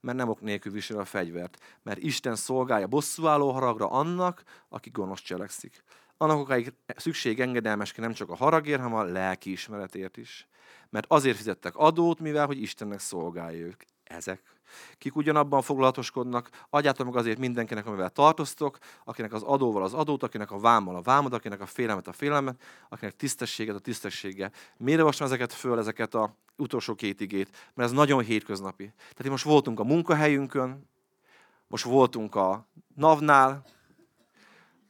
mert nem ok nélkül visel a fegyvert. Mert Isten szolgálja bosszúálló haragra annak, aki gonosz cselekszik. Annak szükség engedelmeske nem csak a haragért, hanem a lelki ismeretért is mert azért fizettek adót, mivel hogy Istennek szolgálja ők. Ezek, kik ugyanabban foglalatoskodnak, adjátok meg azért mindenkinek, amivel tartoztok, akinek az adóval az adót, akinek a vámmal a vámod, akinek a félemet a félelmet, akinek tisztességet a tisztessége. Miért olvasom ezeket föl, ezeket a utolsó két igét? Mert ez nagyon hétköznapi. Tehát most voltunk a munkahelyünkön, most voltunk a navnál,